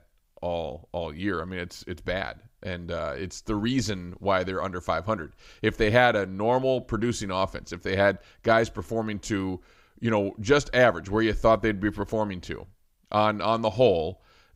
all all year i mean it's it's bad and uh, it's the reason why they're under 500 if they had a normal producing offense if they had guys performing to you know just average where you thought they'd be performing to on on the whole